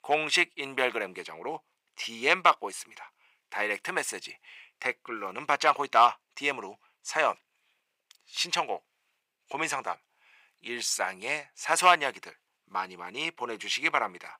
공식 인별그램 계정으로 DM 받고 있습니다. 다이렉트 메시지, 댓글로는 받지 않고 있다. DM으로 사연, 신청곡, 고민상담 일상의 사소한 이야기들 많이 많이 보내주시기 바랍니다